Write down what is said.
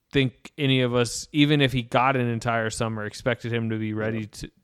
think any of us, even if he got an entire summer, expected him to be ready to,